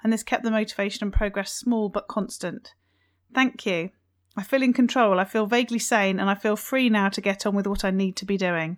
and This kept the motivation and progress small but constant. Thank you. I feel in control, I feel vaguely sane, and I feel free now to get on with what I need to be doing.